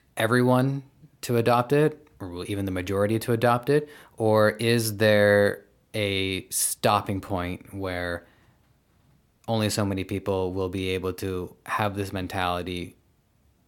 everyone to adopt it, or even the majority to adopt it? Or is there a stopping point where only so many people will be able to have this mentality